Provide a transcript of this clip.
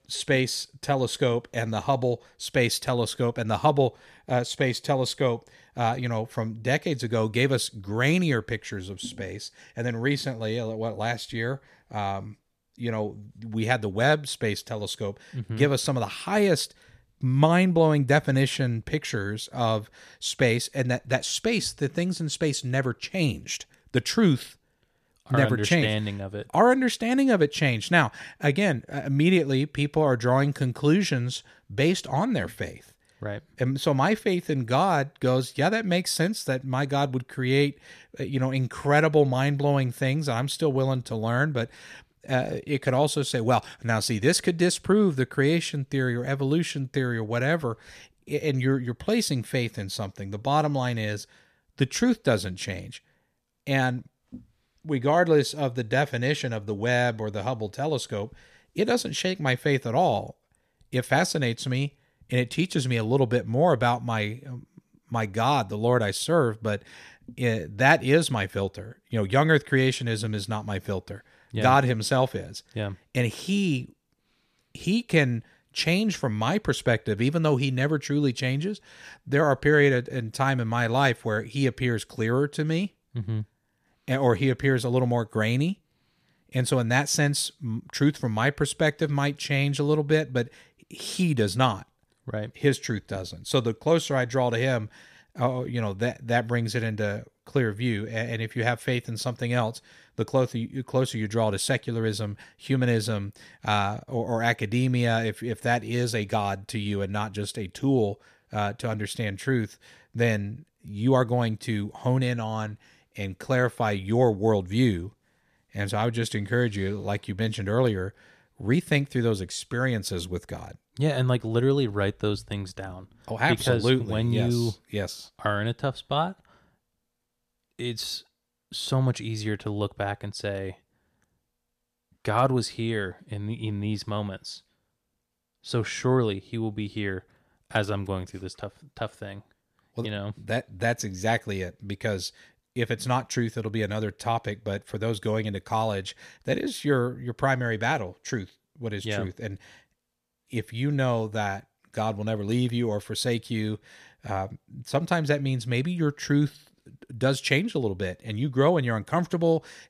Space Telescope and the Hubble Space Telescope and the Hubble uh, Space Telescope, uh, you know, from decades ago gave us grainier pictures of space. And then recently, what, last year, um, you know, we had the Webb Space Telescope mm-hmm. give us some of the highest mind blowing definition pictures of space and that, that space, the things in space never changed the truth. Never our understanding changed. of it our understanding of it changed now again immediately people are drawing conclusions based on their faith right and so my faith in god goes yeah that makes sense that my god would create you know incredible mind-blowing things that i'm still willing to learn but uh, it could also say well now see this could disprove the creation theory or evolution theory or whatever and you're you're placing faith in something the bottom line is the truth doesn't change and regardless of the definition of the web or the hubble telescope it doesn't shake my faith at all it fascinates me and it teaches me a little bit more about my my god the lord i serve but it, that is my filter you know young earth creationism is not my filter yeah. god himself is yeah and he he can change from my perspective even though he never truly changes there are period and time in my life where he appears clearer to me. mm-hmm. Or he appears a little more grainy, and so in that sense, truth from my perspective might change a little bit. But he does not, right? His truth doesn't. So the closer I draw to him, oh, you know that, that brings it into clear view. And if you have faith in something else, the closer you, closer you draw to secularism, humanism, uh, or, or academia, if if that is a god to you and not just a tool uh, to understand truth, then you are going to hone in on. And clarify your worldview, and so I would just encourage you, like you mentioned earlier, rethink through those experiences with God. Yeah, and like literally write those things down. Oh, absolutely. Because when yes. you yes are in a tough spot, it's so much easier to look back and say, "God was here in in these moments, so surely He will be here as I'm going through this tough tough thing." Well, you know that that's exactly it because. If it's not truth, it'll be another topic. But for those going into college, that is your your primary battle: truth. What is yeah. truth? And if you know that God will never leave you or forsake you, um, sometimes that means maybe your truth does change a little bit, and you grow, and you're uncomfortable,